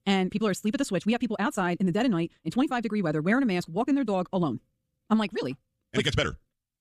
And people are asleep at the switch. We have people outside in the dead of night in 25 degree weather wearing a mask, walking their dog alone. I'm like, really? And but- it gets better.